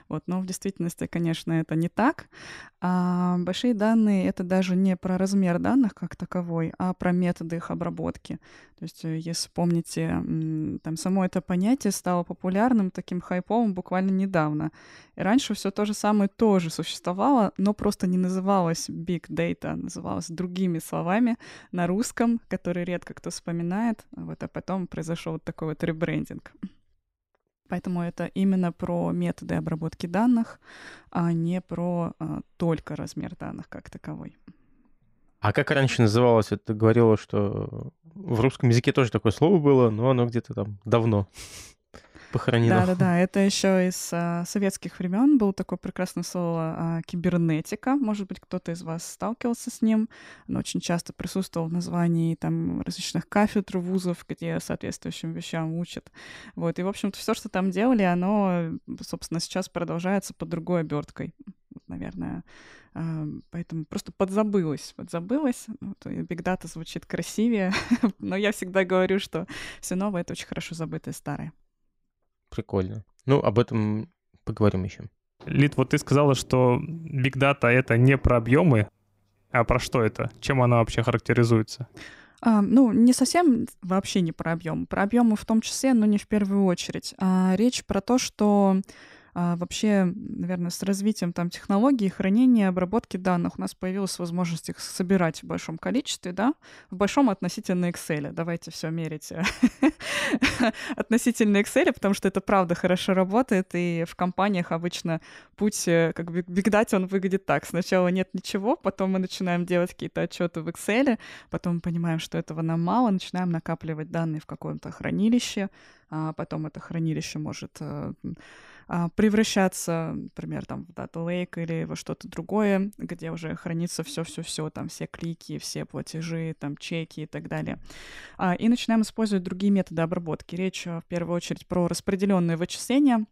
Вот. Но в действительности, конечно, это не так. А большие данные — это даже не про размер данных как таковой, а про методы их обработки. То есть, если помните, там само это понятие стало популярным таким хайповым буквально недавно. И раньше все то же самое тоже существовало, но просто не называлось big data, называлось другими словами на русском, который редко кто вспоминает. Вот, а потом произошел вот такой вот ребрендинг. Поэтому это именно про методы обработки данных, а не про а, только размер данных как таковой. А как раньше называлось, это говорило, что в русском языке тоже такое слово было, но оно где-то там давно. Да-да-да. Это еще из а, советских времен был такое прекрасное слово а, "Кибернетика". Может быть, кто-то из вас сталкивался с ним? Он очень часто присутствовал в названии там различных кафедр, вузов, где соответствующим вещам учат. Вот и в общем то все, что там делали, оно, собственно, сейчас продолжается под другой оберткой, вот, наверное. А, поэтому просто подзабылось, подзабылось. Бигдата вот, то звучит красивее, но я всегда говорю, что все новое это очень хорошо забытое старое. Прикольно. Ну об этом поговорим еще. Лид, вот ты сказала, что бигдата это не про объемы, а про что это? Чем она вообще характеризуется? А, ну не совсем, вообще не про объем. Про объемы в том числе, но не в первую очередь. А, речь про то, что а вообще, наверное, с развитием технологий, хранения, обработки данных у нас появилась возможность их собирать в большом количестве, да, в большом относительно Excel. Давайте все мерите относительно Excel, потому что это правда хорошо работает, и в компаниях обычно путь, как бигдать, он выглядит так. Сначала нет ничего, потом мы начинаем делать какие-то отчеты в Excel, потом мы понимаем, что этого нам мало, начинаем накапливать данные в каком-то хранилище, потом это хранилище может превращаться, например, там, в Data Lake или во что-то другое, где уже хранится все-все-все, там все клики, все платежи, там чеки и так далее. И начинаем использовать другие методы обработки. Речь в первую очередь про распределенные вычисления,